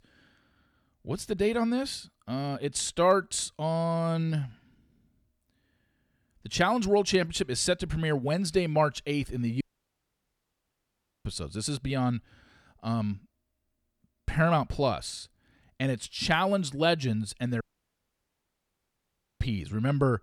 What's the date on this? Uh, it starts on... The Challenge World Championship is set to premiere Wednesday, March 8th in the episodes. This is beyond um, Paramount+. Plus. And it's Challenge Legends, and they're MVPs. Remember,